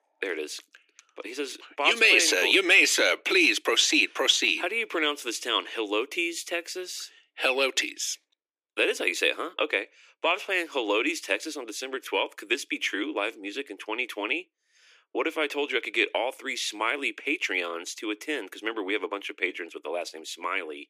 There it is." But he says, Bob's You may playing- sir, you may, sir. Please proceed, proceed. How do you pronounce this town? Helotes, Texas? Helotes. That is how you say it, huh? Okay. Bob's playing Helotes, Texas on December twelfth. Could this be true? Live music in twenty twenty? What if I told you I could get all three smiley Patreons to attend? Because remember we have a bunch of patrons with the last name Smiley.